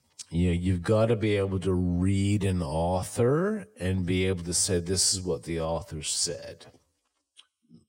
You know, you've got to be able to read an author and be able to say this is what the author said